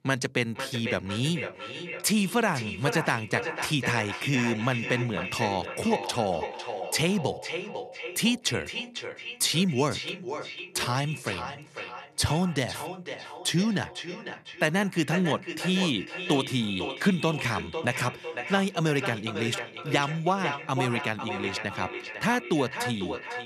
มันจะเป็นทแบบนี้ทีฝรั่งมันจะต่างจากทีไทยคือมันเป็นเหมือนทอควบชอ tableteacherteamworktimeframetone time frame, time deaftuna แต่นั่นคือทั้งหมดที่ตัวทีขึ้นต้นคำนะครับในอเมริกันอังกฤษย้ำว่าอเมริกันอังกฤษนะครับถ้าตัวที